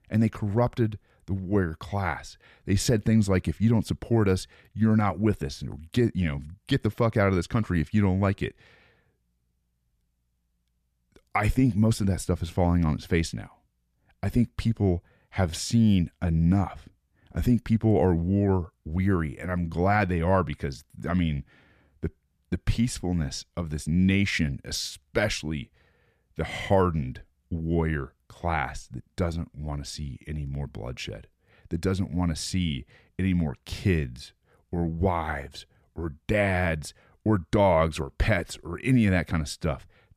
and they corrupted the warrior class. They said things like, "If you don't support us, you're not with us, and get you know get the fuck out of this country if you don't like it." I think most of that stuff is falling on its face now. I think people have seen enough. I think people are war weary, and I'm glad they are because I mean, the, the peacefulness of this nation, especially the hardened warrior class that doesn't want to see any more bloodshed, that doesn't want to see any more kids or wives or dads or dogs or pets or any of that kind of stuff